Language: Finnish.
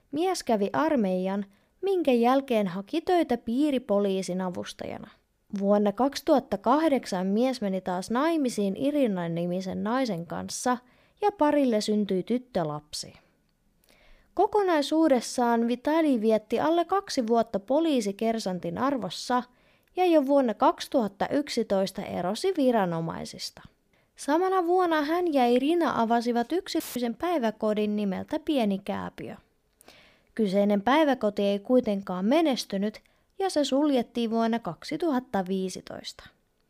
mies kävi armeijan, minkä jälkeen haki töitä piiripoliisin avustajana. Vuonna 2008 mies meni taas naimisiin Irinan nimisen naisen kanssa ja parille syntyi tyttölapsi. Kokonaisuudessaan Vitali vietti alle kaksi vuotta poliisikersantin arvossa ja jo vuonna 2011 erosi viranomaisista. Samana vuonna hän ja Irina avasivat yksityisen päiväkodin nimeltä Pieni Kääpiö. Kyseinen päiväkoti ei kuitenkaan menestynyt ja se suljettiin vuonna 2015.